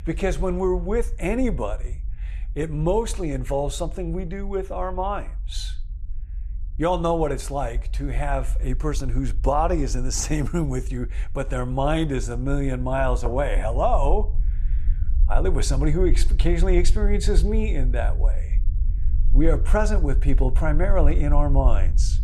Because when we're with anybody, it mostly involves something we do with our minds. You all know what it's like to have a person whose body is in the same room with you, but their mind is a million miles away. Hello? I live with somebody who occasionally experiences me in that way. We are present with people primarily in our minds.